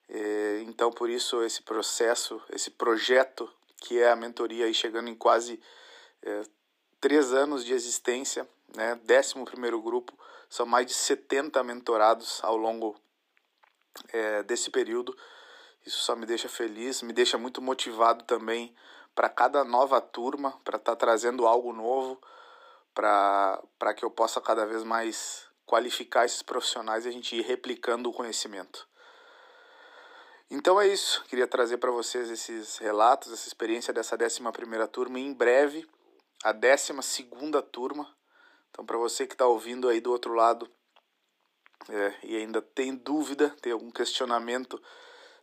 então por isso esse processo esse projeto que é a mentoria e chegando em quase três anos de existência 11 né, grupo, são mais de 70 mentorados ao longo é, desse período. Isso só me deixa feliz, me deixa muito motivado também para cada nova turma, para estar tá trazendo algo novo, para que eu possa cada vez mais qualificar esses profissionais e a gente ir replicando o conhecimento. Então é isso, queria trazer para vocês esses relatos, essa experiência dessa 11 turma e em breve, a décima segunda turma. Então, para você que está ouvindo aí do outro lado é, e ainda tem dúvida, tem algum questionamento